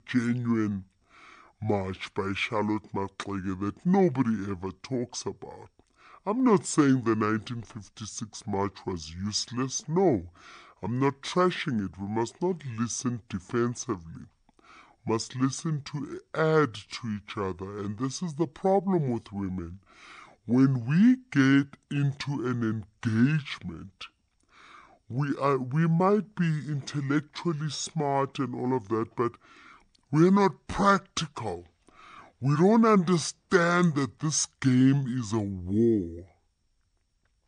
genuine march by charlotte mctregor that nobody ever talks about i'm not saying the 1956 march was useless no i'm not trashing it we must not listen defensively we must listen to add to each other and this is the problem with women when we get into an engagement we, are, we might be intellectually smart and all of that but we're not practical we don't understand that this game is a war